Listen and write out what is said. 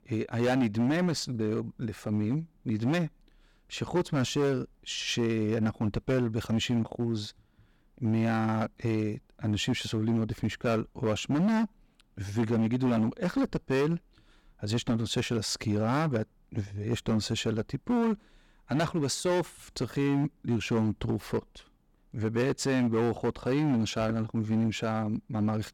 אה, היה נדמה מס... ב- לפעמים, נדמה, שחוץ מאשר שאנחנו נטפל ב-50% מהאנשים אה, שסובלים מעודף משקל או השמנה, וגם יגידו לנו איך לטפל, אז יש לנו נושא של הסקירה, ויש את הנושא של הטיפול, אנחנו בסוף צריכים לרשום תרופות. ובעצם באורחות חיים, למשל, אנחנו מבינים